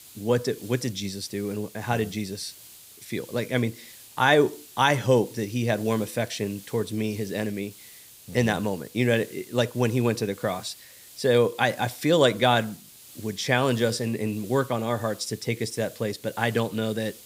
what to, what did Jesus do, and how did Jesus feel? Like, I mean, I I hope that He had warm affection towards me, His enemy, mm-hmm. in that moment. You know, like when He went to the cross. So I I feel like God would challenge us and, and work on our hearts to take us to that place. But I don't know that